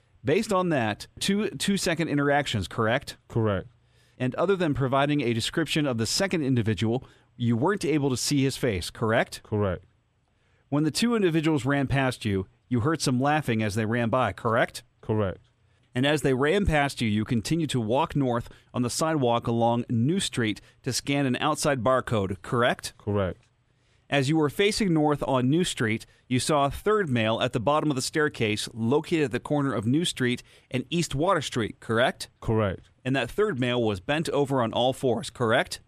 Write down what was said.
Based on that, two two second interactions, correct? Correct. And other than providing a description of the second individual, you weren't able to see his face, correct? Correct. When the two individuals ran past you, you heard some laughing as they ran by, correct? Correct. And as they ran past you, you continued to walk north on the sidewalk along New Street to scan an outside barcode, correct? Correct. As you were facing north on New Street, you saw a third male at the bottom of the staircase located at the corner of New Street and East Water Street, correct? Correct. And that third male was bent over on all fours, correct?